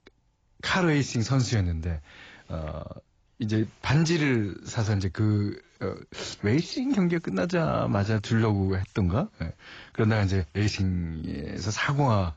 카레이싱 선수였는데 어 이제 반지를 사서 이제 그어 레이싱 경기가 끝나자마자 둘러고 했던가 예. 그러다가 이제 레이싱에서 사고가